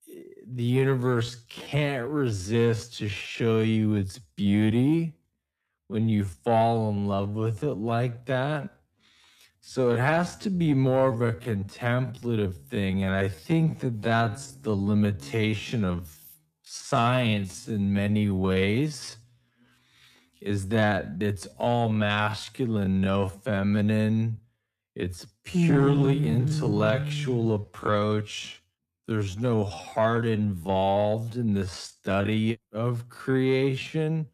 the universe can't resist to show you its beauty when you fall in love with it like that so it has to be more of a contemplative thing and i think that that's the limitation of science in many ways is that it's all masculine no feminine it's purely mm. intellectual approach. There's no heart involved in the study of creation,